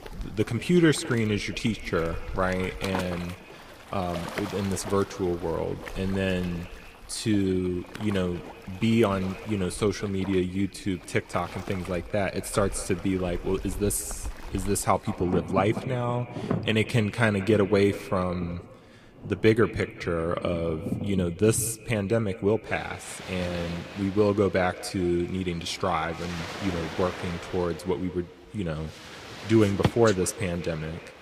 the computer screen is your teacher right and um in this virtual world and then to you know be on you know social media youtube tiktok and things like that it starts to be like well is this is this how people live life now and it can kind of get away from the bigger picture of you know this pandemic will pass and we will go back to needing to strive and you know working towards what we were you know, doing before this pandemic,